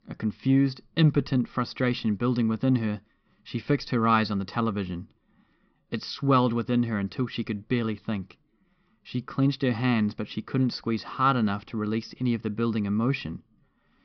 a confused, impotent frustration building within her, she fixed her eyes on the television. It swelled within her until she could barely think. She clenched her hands, but she couldn't squeeze hard enough to release any of the building emotion.